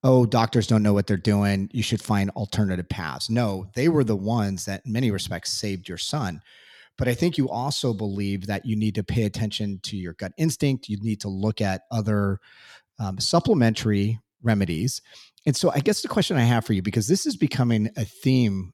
Oh, doctors don't know what they're doing. You should find alternative paths. No, they were the ones that, in many respects, saved your son. But I think you also believe that you need to pay attention to your gut instinct. You need to look at other um, supplementary remedies. And so, I guess the question I have for you, because this is becoming a theme